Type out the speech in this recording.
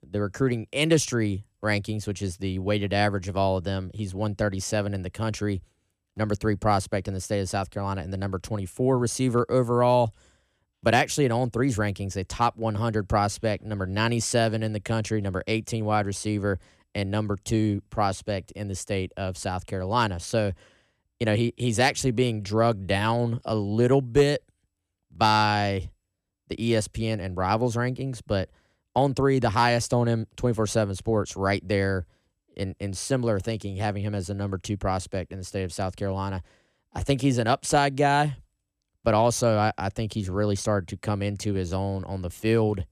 The recruiting industry rankings, which is the weighted average of all of them, he's 137 in the country. Number three prospect in the state of South Carolina and the number twenty-four receiver overall. But actually in on three's rankings, a top one hundred prospect, number ninety-seven in the country, number eighteen wide receiver, and number two prospect in the state of South Carolina. So, you know, he he's actually being drugged down a little bit by the ESPN and rivals rankings, but on three, the highest on him, twenty four seven sports right there. In, in similar thinking, having him as a number two prospect in the state of South Carolina. I think he's an upside guy, but also I, I think he's really started to come into his own on the field